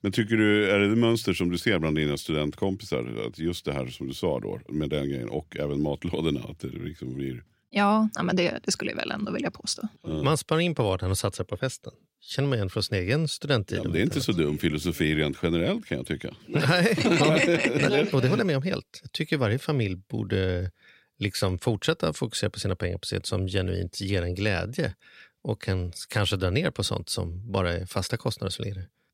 Men tycker du, är det, det mönster som du ser bland dina studentkompisar? Att just det här som du sa då, med den grejen och även matlådorna? Att det liksom blir... Ja, nej, men det, det skulle jag väl ändå vilja påstå. Mm. Man sparar in på vardagen och satsar på festen. Känner man igen från sin egen studentid. Ja, det är inte talat. så dum filosofi rent generellt kan jag tycka. Nej, Nej. Och Det håller jag med om helt. Jag tycker varje familj borde liksom fortsätta fokusera på sina pengar på sätt som genuint ger en glädje. Och kan kanske dra ner på sånt som bara är fasta kostnader så